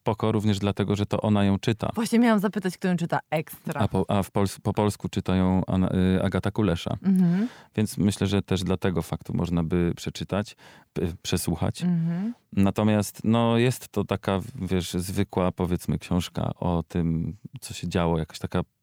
również dlatego, że to ona ją czyta. Właśnie miałam zapytać, kto ją czyta Ekstra. A po, a w pols- po polsku czyta ją Agata Kulesza. Mm-hmm. Więc myślę, że też dlatego faktu można by przeczytać, p- przesłuchać. Mm-hmm. Natomiast no, jest to taka, wiesz, zwykła powiedzmy książka o tym, co się działo, jakaś taka